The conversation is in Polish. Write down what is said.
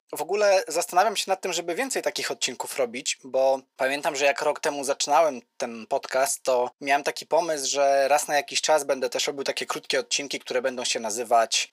W ogóle zastanawiam się nad tym, żeby więcej takich odcinków robić, bo pamiętam, że jak rok. Temu zaczynałem ten podcast, to miałem taki pomysł, że raz na jakiś czas będę też robił takie krótkie odcinki, które będą się nazywać